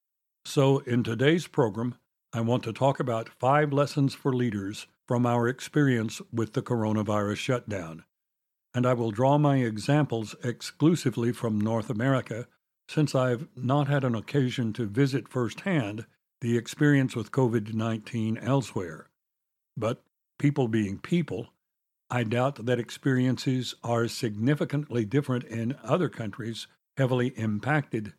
So, in today's program, I want to talk about five lessons for leaders from our experience with the coronavirus shutdown, and I will draw my examples exclusively from North America. Since I've not had an occasion to visit firsthand the experience with COVID 19 elsewhere. But people being people, I doubt that experiences are significantly different in other countries heavily impacted